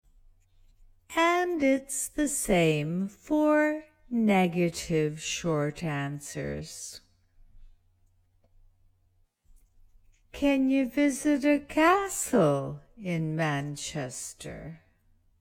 And it's the same for negative short answers. Can you visit a castle in Manchester?